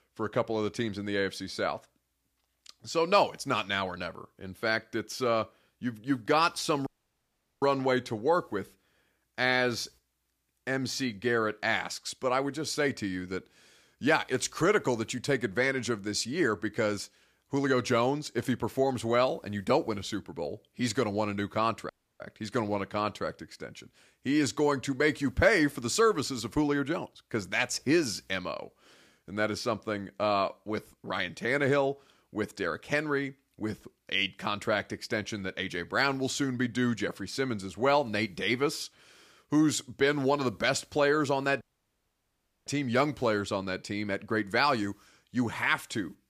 for a couple of the teams in the AFC South. So no, it's not now or never. In fact, it's uh, you've, you've got some runway to work with. As MC Garrett asks, but I would just say to you that, yeah, it's critical that you take advantage of this year because Julio Jones, if he performs well and you don't win a Super Bowl, he's going to want a new contract. He's going to want a contract extension. He is going to make you pay for the services of Julio Jones because that's his MO. And that is something uh, with Ryan Tannehill, with Derrick Henry, with a contract extension that A.J. Brown will soon be due, Jeffrey Simmons as well, Nate Davis. Who's been one of the best players on that team? Young players on that team at great value. You have to,